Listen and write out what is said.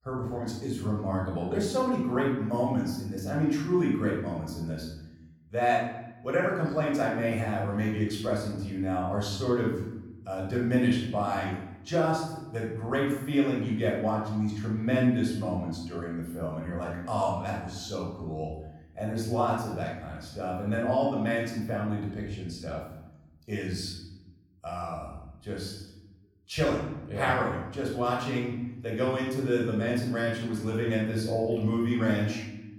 Her performance is remarkable. There's so many great moments in this. I mean, truly great moments in this. That whatever complaints I may have or may be expressing to you now are sort of uh, diminished by just the great feeling you get watching these tremendous moments during the film, and you're like, oh, that was so cool. And there's lots of that kind of stuff, and then all the Manson family depiction stuff is uh, just chilling, yeah. harrowing. Just watching they go into the the Manson Ranch, who was living at this old movie ranch.